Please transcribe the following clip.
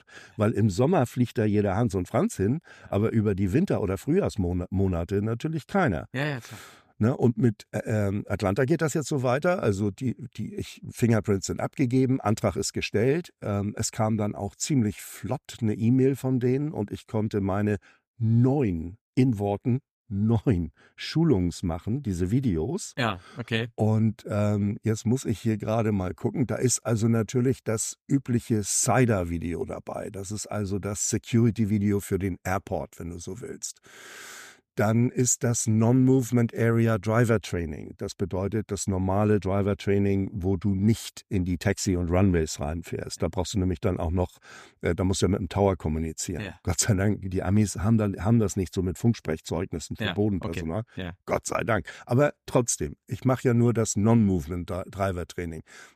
Weil im Sommer fliegt da jeder Hans und Franz hin, aber über die Winter- oder Frühjahrsmonate natürlich keiner. Ja, ja. Klar. Ne, und mit äh, Atlanta geht das jetzt so weiter. Also die, die ich Fingerprints sind abgegeben, Antrag ist gestellt. Ähm, es kam dann auch ziemlich flott eine E-Mail von denen und ich konnte meine neun, in Worten neun Schulungs machen, diese Videos. Ja, okay. Und ähm, jetzt muss ich hier gerade mal gucken. Da ist also natürlich das übliche CIDA-Video dabei. Das ist also das Security-Video für den Airport, wenn du so willst. Dann ist das Non-Movement Area Driver Training. Das bedeutet das normale Driver Training, wo du nicht in die Taxi und Runways reinfährst. Da brauchst du nämlich dann auch noch, äh, da musst du ja mit dem Tower kommunizieren. Ja. Gott sei Dank, die Amis haben, dann, haben das nicht so mit Funksprechzeugnissen für Bodenpersonal. Ja, okay. ja. Gott sei Dank. Aber trotzdem, ich mache ja nur das Non-Movement Driver Training.